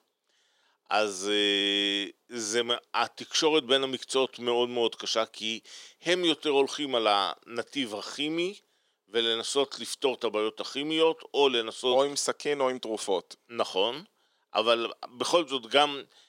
אז זה, התקשורת בין המקצועות מאוד מאוד קשה, כי הם יותר הולכים על הנתיב הכימי. ולנסות לפתור את הבעיות הכימיות, או לנסות... או עם סכין או עם תרופות. נכון, אבל בכל זאת גם...